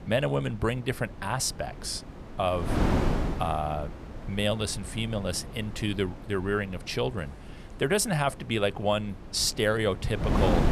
men and women bring different aspects of uh, maleness and femaleness into the, the rearing of children. There doesn't have to be like one stereotypical